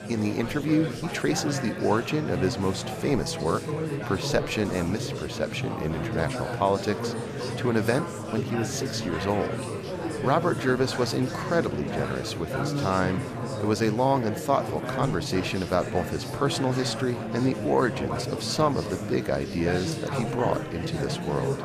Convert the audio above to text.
in the interview he traces the origin of his most famous work, Perception and Misperception in International Politics, to an event when he was six years old. Robert Jervis was incredibly generous with his time. It was a long and thoughtful conversation about both his personal history and the origins of some of the big ideas that he brought into this world.